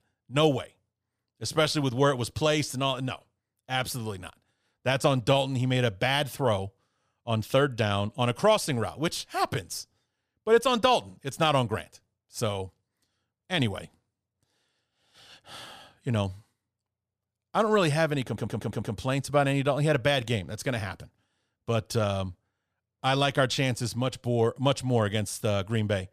No way. Especially with where it was placed and all, no, absolutely not. That's on Dalton. He made a bad throw on third down on a crossing route, which happens, but it's on Dalton. It's not on Grant. So, anyway, you know, I don't really have any complaints about Andy Dalton. He had a bad game. That's going to happen. But um, I like our chances much more, much more against uh, Green Bay